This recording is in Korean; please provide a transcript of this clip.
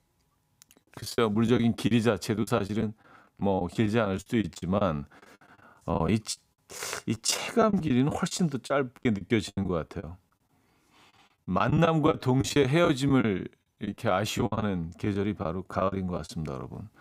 글쎄요, 물적인 길이 자체도 사실은 뭐 길지 않을 수도 있지만, 어, 이, 이 체감 길이는 훨씬 더 짧게 느껴지는 것 같아요. 만남과 동시에 헤어짐을 이렇게 아쉬워하는 계절이 바로 가을인 것 같습니다, 여러분.